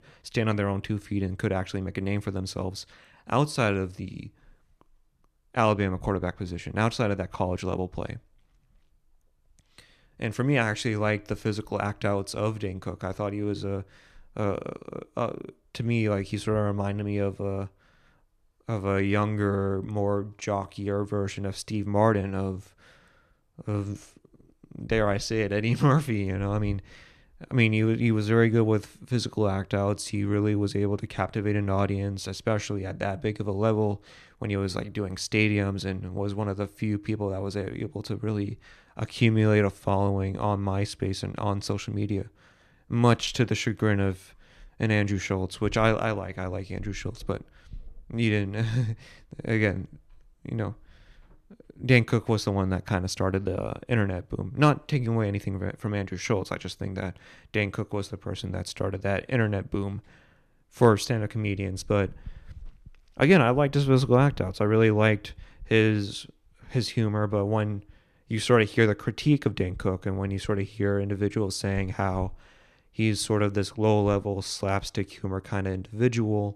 stand on their own two feet and could actually make a name for themselves outside of the alabama quarterback position outside of that college level play and for me i actually liked the physical act outs of dane cook i thought he was a uh to me like he sort of reminded me of uh of a younger, more jockier version of Steve Martin, of of dare I say it, Eddie Murphy. You know, I mean, I mean, he, he was very good with physical act outs. He really was able to captivate an audience, especially at that big of a level. When he was like doing stadiums, and was one of the few people that was able to really accumulate a following on MySpace and on social media, much to the chagrin of an Andrew Schultz, which I, I like. I like Andrew Schultz, but. You didn't, again, you know, Dan Cook was the one that kind of started the internet boom. Not taking away anything from Andrew Schultz. I just think that Dan Cook was the person that started that internet boom for stand up comedians. But again, I liked his physical act outs. I really liked his, his humor. But when you sort of hear the critique of Dan Cook and when you sort of hear individuals saying how he's sort of this low level slapstick humor kind of individual